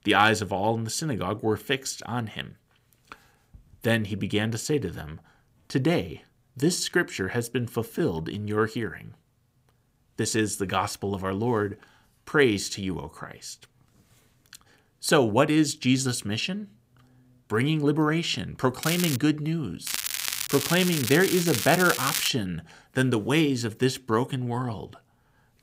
The eyes of all in the synagogue were fixed on him. Then he began to say to them, Today, this scripture has been fulfilled in your hearing. This is the gospel of our Lord. Praise to you, O Christ. So, what is Jesus' mission? Bringing liberation, proclaiming good news, proclaiming there is a better option than the ways of this broken world.